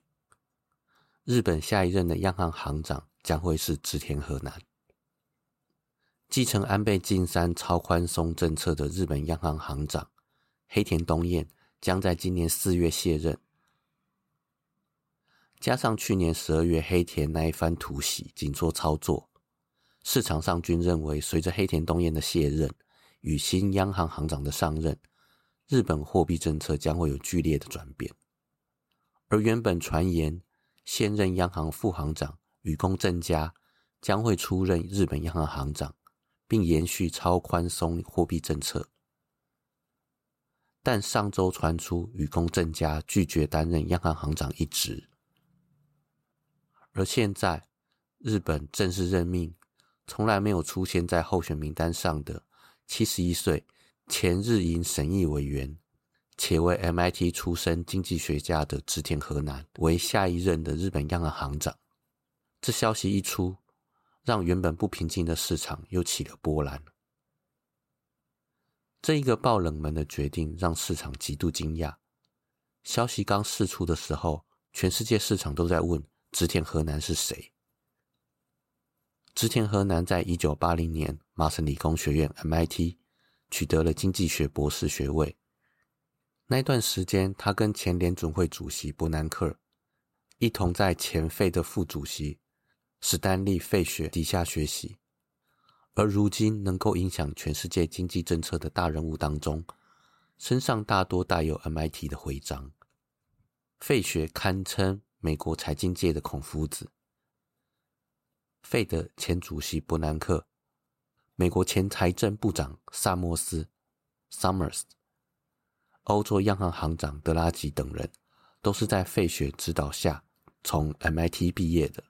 ：日本下一任的央行行长将会是植田河南，继承安倍晋三超宽松政策的日本央行行长黑田东彦将在今年四月卸任。加上去年十二月黑田那一番突袭紧缩操作，市场上均认为，随着黑田东彦的卸任与新央行行长的上任，日本货币政策将会有剧烈的转变。而原本传言现任央行副行长宇宫正家将会出任日本央行行长，并延续超宽松货币政策，但上周传出宇宫正家拒绝担任央行行长一职。而现在，日本正式任命从来没有出现在候选名单上的七十一岁前日营审议委员，且为 MIT 出身经济学家的织田河南为下一任的日本央行行长。这消息一出，让原本不平静的市场又起了波澜。这一个爆冷门的决定让市场极度惊讶。消息刚释出的时候，全世界市场都在问。织田河南是谁？织田河南在一九八零年麻省理工学院 MIT 取得了经济学博士学位。那段时间，他跟前联准会主席伯南克一同在前费的副主席史丹利·费雪底下学习。而如今能够影响全世界经济政策的大人物当中，身上大多带有 MIT 的徽章。费雪堪称。美国财经界的“孔夫子”费德前主席伯南克、美国前财政部长萨摩斯 （Summers）、欧洲央行行长德拉吉等人，都是在费雪指导下从 MIT 毕业的